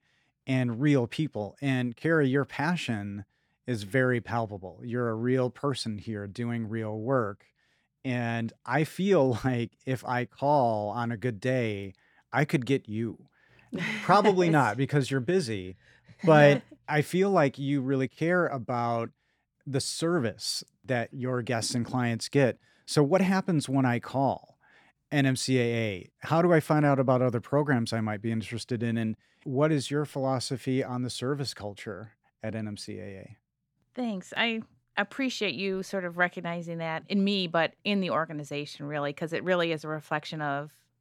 And real people. And Carrie, your passion is very palpable. You're a real person here doing real work. And I feel like if I call on a good day, I could get you. Probably not because you're busy, but I feel like you really care about the service that your guests and clients get. So, what happens when I call? NMCAA, how do I find out about other programs I might be interested in? And what is your philosophy on the service culture at NMCAA? Thanks. I appreciate you sort of recognizing that in me, but in the organization, really, because it really is a reflection of